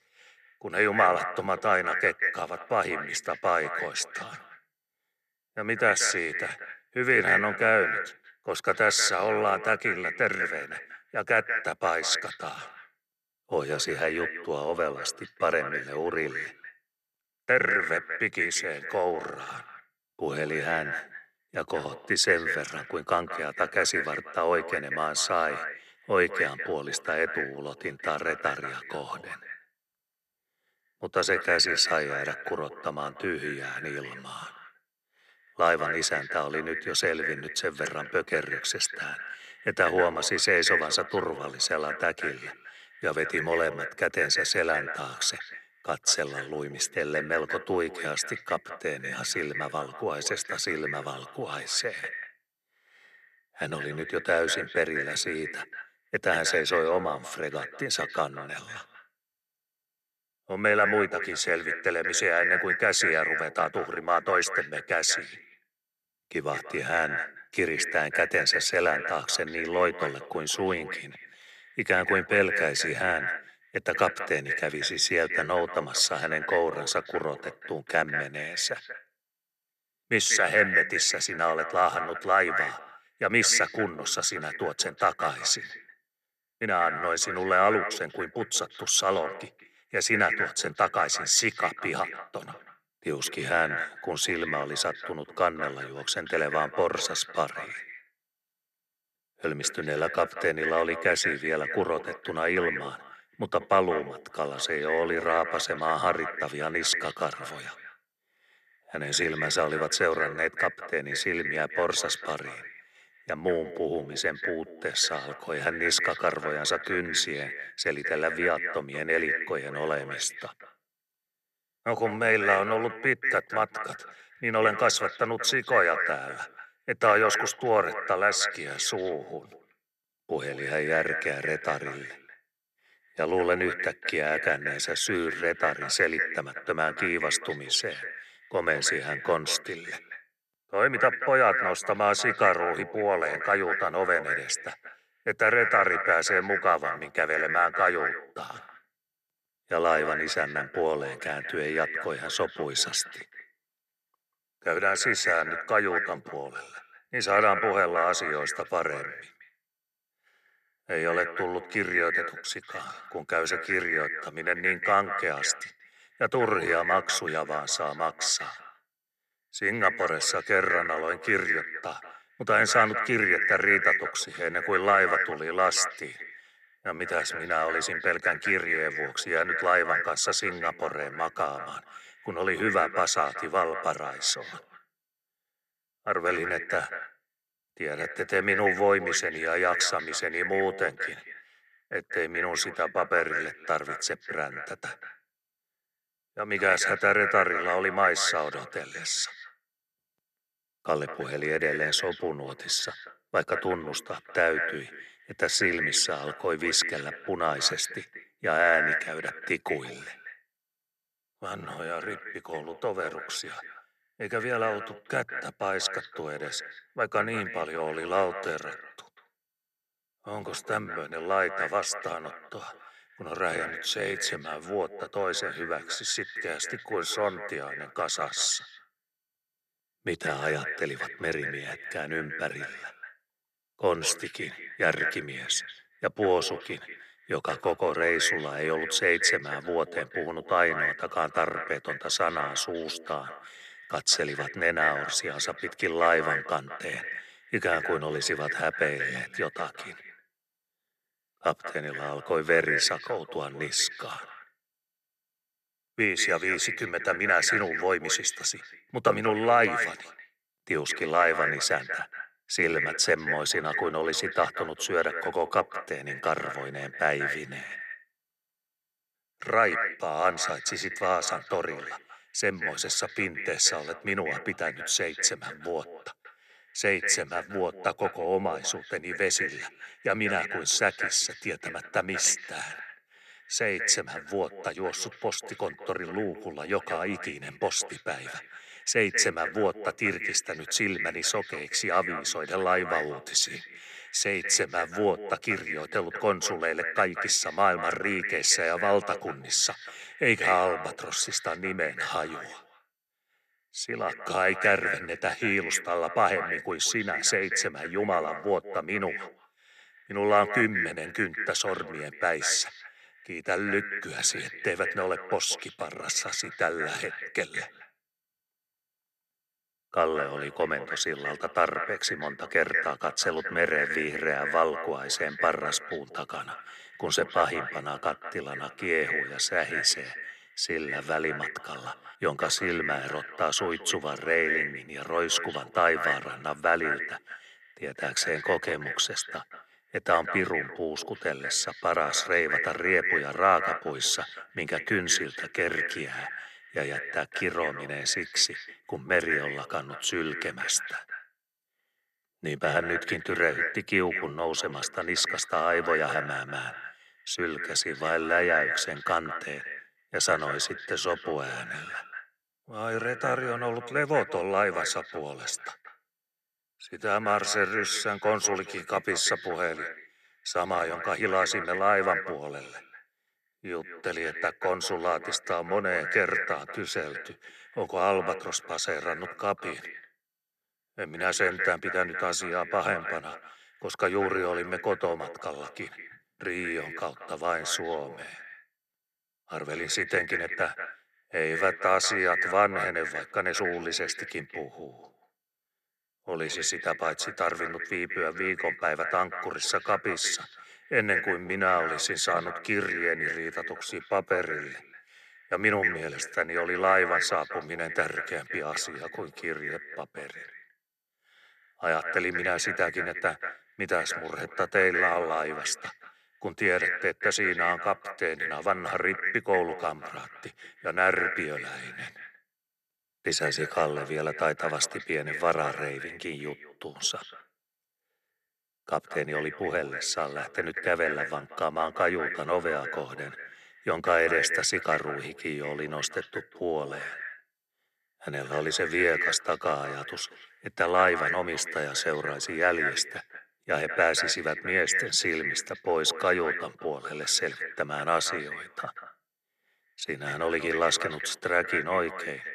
kun ne jumalattomat aina kekkaavat pahimmista paikoistaan. Ja mitä siitä? Hyvin hän on käynyt, koska tässä ollaan täkillä terveinä ja kättä paiskataan. Ohjasi hän juttua ovelasti paremmille urille. Terve pikiseen kouraan, puheli hän ja kohotti sen verran, kuin kankeata käsivartta oikeenemaan sai oikeanpuolista puolista etuulotintaa retaria kohden mutta se käsi sai jäädä kurottamaan tyhjään ilmaan. Laivan isäntä oli nyt jo selvinnyt sen verran pökerryksestään, että huomasi seisovansa turvallisella täkillä ja veti molemmat kätensä selän taakse, katsella luimistelle melko tuikeasti kapteenia silmävalkuaisesta silmävalkuaiseen. Hän oli nyt jo täysin perillä siitä, että hän seisoi oman fregattinsa kannella. On meillä muitakin selvittelemisiä ennen kuin käsiä ruvetaan tuhrimaan toistemme käsiin. Kivahti hän, kiristäen kätensä selän taakse niin loitolle kuin suinkin. Ikään kuin pelkäisi hän, että kapteeni kävisi sieltä noutamassa hänen kouransa kurotettuun kämmeneensä. Missä hemmetissä sinä olet laahannut laivaa ja missä kunnossa sinä tuot sen takaisin? Minä annoin sinulle aluksen kuin putsattu salonki ja sinä tuot sen takaisin sikapihattona. Tiuski hän, kun silmä oli sattunut kannella juoksen juoksentelevaan porsaspariin. Hölmistyneellä kapteenilla oli käsi vielä kurotettuna ilmaan, mutta paluumatkalla se jo oli raapasemaan harittavia niskakarvoja. Hänen silmänsä olivat seuranneet kapteenin silmiä porsaspariin, ja muun puhumisen puutteessa alkoi hän niskakarvojansa kynsien selitellä viattomien elikkojen olemista. No kun meillä on ollut pitkät matkat, niin olen kasvattanut sikoja täällä, etää joskus tuoretta läskiä suuhun, puheli hän järkeä retarille. Ja luulen yhtäkkiä äkänneensä syy retarin selittämättömään kiivastumiseen, komensi hän konstille. Toimita pojat nostamaan sikaruuhi puoleen kajutan oven edestä, että retari pääsee mukavammin kävelemään kajuuttaan. Ja laivan isännän puoleen kääntyen jatkoihan sopuisasti. Käydään sisään nyt kajuutan puolelle, niin saadaan puhella asioista paremmin. Ei ole tullut kirjoitetuksikaan, kun käy se kirjoittaminen niin kankeasti ja turhia maksuja vaan saa maksaa. Singaporessa kerran aloin kirjoittaa, mutta en saanut kirjettä riitatuksi ennen kuin laiva tuli lastiin. Ja mitäs minä olisin pelkän kirjeen vuoksi jäänyt laivan kanssa Singaporeen makaamaan, kun oli hyvä pasaati valparaisoon. Arvelin, että tiedätte te minun voimiseni ja jaksamiseni muutenkin, ettei minun sitä paperille tarvitse präntätä. Ja mikäs hätä retarilla oli maissa odotellessa. Kalle puheli edelleen sopunuotissa, vaikka tunnusta täytyi, että silmissä alkoi viskellä punaisesti ja ääni käydä tikuille. Vanhoja rippikoulutoveruksia, eikä vielä oltu kättä paiskattu edes, vaikka niin paljon oli lauterattu. Onko tämmöinen laita vastaanottoa, kun on räjänyt seitsemän vuotta toisen hyväksi sitkeästi kuin sontiainen kasassa? Mitä ajattelivat merimiehetkään ympärillä? Konstikin, järkimies ja puosukin, joka koko reisulla ei ollut seitsemään vuoteen puhunut ainoatakaan tarpeetonta sanaa suustaan, katselivat nenäorsiansa pitkin laivan kanteen, ikään kuin olisivat häpeilleet jotakin. Kapteenilla alkoi veri sakoutua niskaan. Viisi ja viisikymmentä minä sinun voimisistasi, mutta minun laivani, tiuski laivan isäntä, silmät semmoisina kuin olisi tahtonut syödä koko kapteenin karvoineen päivineen. Raippaa ansaitsisit vaasan torilla, semmoisessa pinteessä olet minua pitänyt seitsemän vuotta. Seitsemän vuotta koko omaisuuteni vesillä, ja minä kuin säkissä tietämättä mistään. Seitsemän vuotta juossut postikonttorin luukulla joka ikinen postipäivä. Seitsemän vuotta tirkistänyt silmäni sokeiksi aviisoiden laivauutisiin. Seitsemän vuotta kirjoitellut konsuleille kaikissa maailman riikeissä ja valtakunnissa, eikä Albatrossista nimen hajua. Silakka ei kärvennetä hiilustalla pahemmin kuin sinä seitsemän Jumalan vuotta minua. Minulla on kymmenen kynttä sormien päissä. Kiitä lykkyäsi, etteivät ne ole poskiparrassasi tällä hetkellä. Kalle oli komentosillalta tarpeeksi monta kertaa katsellut mereen vihreää valkuaiseen parraspuun takana, kun se pahimpana kattilana kiehuu ja sähisee sillä välimatkalla, jonka silmä erottaa suitsuvan reilingin ja roiskuvan taivaarannan väliltä, tietääkseen kokemuksesta, että on pirun puuskutellessa paras reivata riepuja raakapuissa, minkä kynsiltä kerkiää, ja jättää kirominen siksi, kun meri on lakannut sylkemästä. Niinpä hän nytkin tyrehytti kiukun nousemasta niskasta aivoja hämäämään, sylkäsi vain läjäyksen kanteen ja sanoi sitten sopuäänellä. Vai retari on ollut levoton laivansa puolesta. Sitä Marsen ryssän konsulikin kapissa puheli, samaa jonka hilasimme laivan puolelle. Jutteli, että konsulaatista on moneen kertaan kyselty, onko Albatros paseerannut kapin. En minä sentään pitänyt asiaa pahempana, koska juuri olimme kotomatkallakin, Riion kautta vain Suomeen. Arvelin sitenkin, että eivät asiat vanhene, vaikka ne suullisestikin puhuu. Olisi sitä paitsi tarvinnut viipyä viikonpäivä tankkurissa kapissa ennen kuin minä olisin saanut kirjeeni riitatuksi paperille. Ja minun mielestäni oli laivan saapuminen tärkeämpi asia kuin kirje paperin. Ajattelin minä sitäkin, että mitäs murhetta teillä on laivasta, kun tiedätte, että siinä on kapteenina vanha rippikoulukamraatti ja närpiöläinen. Sisäsi Kalle vielä taitavasti pienen varareivinkin juttuunsa. Kapteeni oli puhellessaan lähtenyt kävellä vankkaamaan kajuutan ovea kohden, jonka edestä sikaruihikin jo oli nostettu puoleen. Hänellä oli se viekas taka-ajatus, että laivan omistaja seuraisi jäljestä ja he pääsisivät miesten silmistä pois kajutan puolelle selvittämään asioita. Sinähän olikin laskenut sträkin oikein,